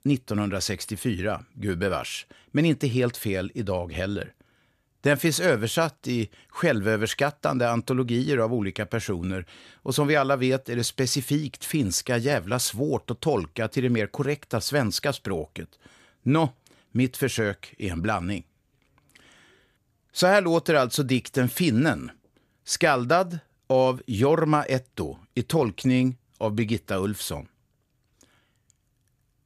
vars, men inte helt fel idag heller. Den finns översatt i självöverskattande antologier av olika personer. Och som vi alla vet är det specifikt finska jävla svårt att tolka till det mer korrekta svenska språket. Nå, mitt försök är en blandning. Så här låter alltså dikten Finnen, skaldad av Jorma Etto i tolkning av Birgitta Ulfsson.